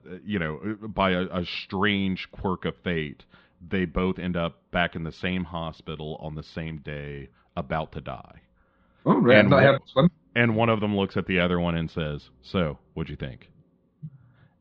Uh, you know, by a, a strange quirk of fate, they both end up back in the same hospital on the same day, about to die. Oh, right. and, one, to and one of them looks at the other one and says, So, what'd you think?